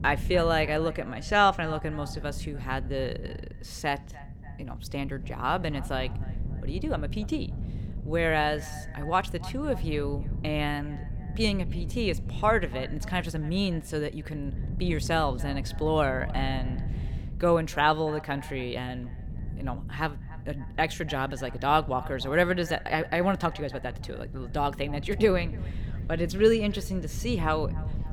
i feel like i look at myself and i look at most of us who had the set you know standard job and it's like what do you do i'm a pt whereas i watch the two of you and being a pt is part of it and it's kind of just a means so that you can be yourselves and explore and go and travel the country and you know, have an extra job as like a dog walkers or whatever it is that i, I want to talk to you guys about that too, like the little dog thing that you're doing. but it's really interesting to see how